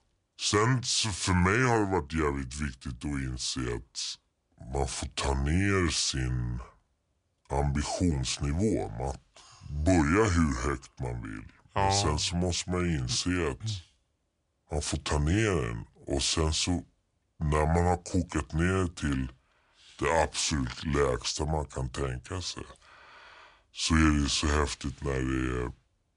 Sen så för mig har det varit jävligt viktigt att inse att man får ta ner sin ambitionsnivå. att börja hur högt man vill, men ja. sen så måste man inse att man får ta ner den och sen så när man har kokat ner det till det absolut lägsta man kan tänka sig. Så är det så häftigt när det